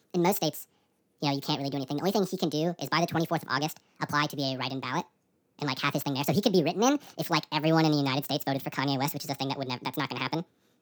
in most states you know you can't really do anything the only thing he can do is by the 24th of august apply to be a write-in ballot and like half his thing there. So he could be written in if like everyone in the United States voted for Kanye West, which is a thing that would never, that's not gonna happen.